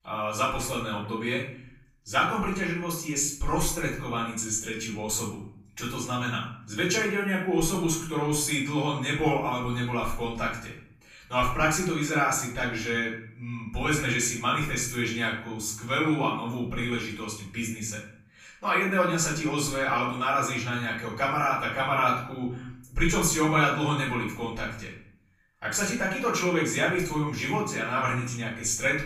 za posledné obdobie. Zákon priťažlivosti je sprostredkovaný cez tretiu osobu. Čo to znamená? Zväčšajde o nejakú osobu, s ktorou si dlho nebol alebo nebola v kontakte. No a v praxi to vyzerá asi tak, že hm, povedzme, že si manifestuješ nejakú skvelú a novú príležitosť v biznise. No a jedného dňa sa ti ozve alebo narazíš na nejakého kamaráta, kamarátku, pričom si obaja dlho neboli v kontakte. Ak sa ti takýto človek zjaví v tvojom živote a navrhne ti nejaké